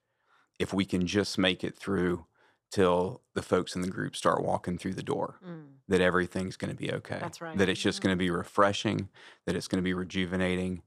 if we can just make it through till the folks in the group start walking through the door, mm. that everything's going to be okay. That's right. That it's just mm-hmm. going to be refreshing, that it's going to be rejuvenating